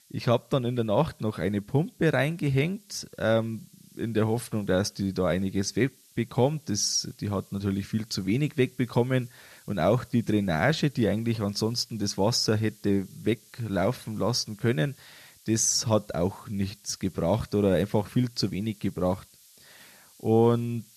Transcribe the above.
Ich habe dann in der Nacht noch eine Pumpe reingehängt, in der Hoffnung, dass die da einiges weg bekommt, das die hat natürlich viel zu wenig wegbekommen und auch die Drainage, die eigentlich ansonsten das Wasser hätte weglaufen lassen können, das hat auch nichts gebracht oder einfach viel zu wenig gebracht.